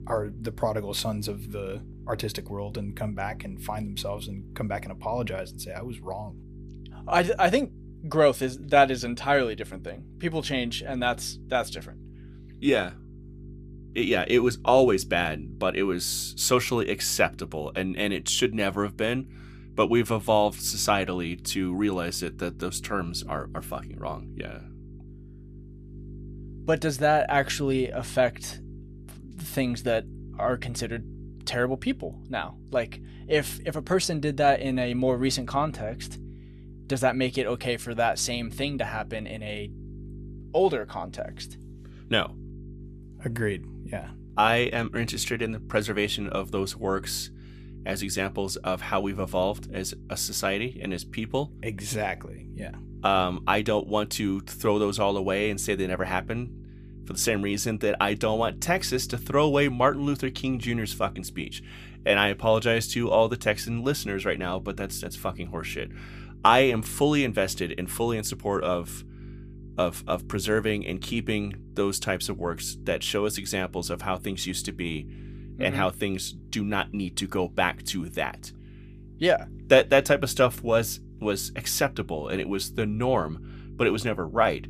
are the prodigal sons of the artistic world and come back and find themselves and come back and apologize and say i was wrong i th- i think growth is that is an entirely different thing people change and that's that's different yeah it, yeah it was always bad but it was socially acceptable and and it should never have been but we've evolved societally to realize it that those terms are are fucking wrong yeah but does that actually affect the things that are considered terrible people now like if if a person did that in a more recent context, does that make it okay for that same thing to happen in a older context? No, agreed, yeah. I am interested in the preservation of those works as examples of how we've evolved as a society and as people, exactly, yeah. Um, I don't want to throw those all away and say they never happened, for the same reason that I don't want Texas to throw away Martin Luther King Jr.'s fucking speech. And I apologize to all the Texan listeners right now, but that's that's fucking horseshit. I am fully invested and fully in support of of of preserving and keeping those types of works that show us examples of how things used to be mm-hmm. and how things do not need to go back to that. Yeah, that that type of stuff was was acceptable and it was the norm but it was never right